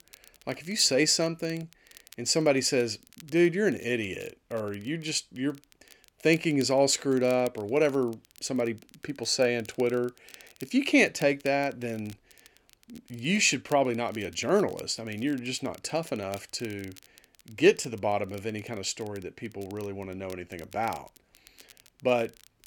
like if you say something and somebody says dude you're an idiot or you just you're thinking is all screwed up or whatever somebody people say on Twitter if you can't take that then you should probably not be a journalist i mean you're just not tough enough to get to the bottom of any kind of story that people really want to know anything about but